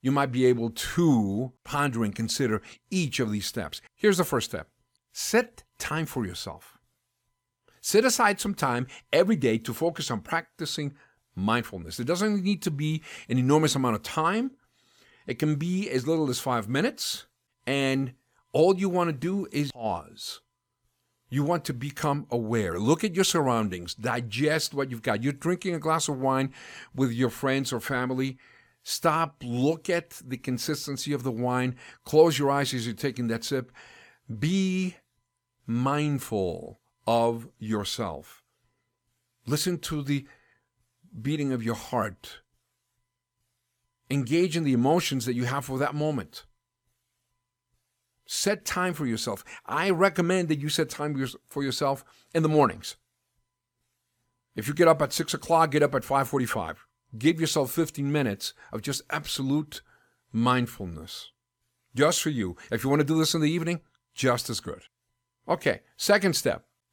you might be able to ponder and consider each of these steps. Here's the first step set time for yourself. Set aside some time every day to focus on practicing mindfulness. It doesn't need to be an enormous amount of time. It can be as little as 5 minutes and all you want to do is pause. You want to become aware. Look at your surroundings. Digest what you've got. You're drinking a glass of wine with your friends or family. Stop, look at the consistency of the wine, close your eyes as you're taking that sip. Be mindful. Of yourself. Listen to the beating of your heart. Engage in the emotions that you have for that moment. Set time for yourself. I recommend that you set time for yourself in the mornings. If you get up at six o'clock, get up at 5:45. Give yourself 15 minutes of just absolute mindfulness. Just for you. If you want to do this in the evening, just as good. Okay, second step.